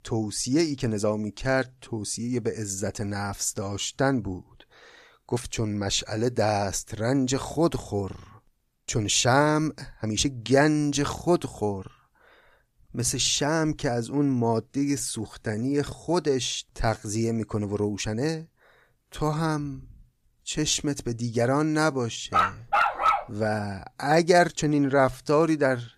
توصیه ای که نظامی کرد توصیه به عزت نفس داشتن بود گفت چون مشعل دست رنج خود خور چون شم همیشه گنج خود خور مثل شم که از اون ماده سوختنی خودش تغذیه میکنه و روشنه تو هم چشمت به دیگران نباشه و اگر چنین رفتاری در